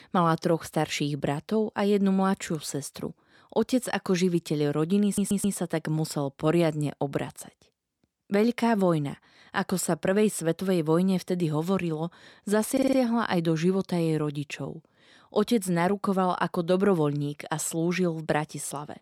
Mala troch starších bratov a jednu mladšiu sestru, Otec ako živiteľ rodiny sa tak musel poriadne obracať. Veľká vojna, ako sa prvej svetovej vojne vtedy hovorilo, zasiahla aj do života jej rodičov. Otec narukoval ako dobrovoľník a slúžil v Bratislave.